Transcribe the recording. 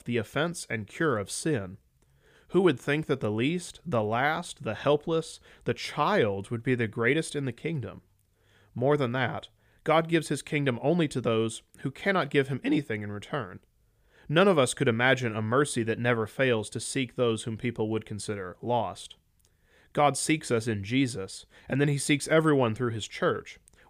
the offense and cure of sin? Who would think that the least, the last, the helpless, the child would be the greatest in the kingdom? More than that, God gives His kingdom only to those who cannot give Him anything in return. None of us could imagine a mercy that never fails to seek those whom people would consider lost. God seeks us in Jesus, and then He seeks everyone through His church,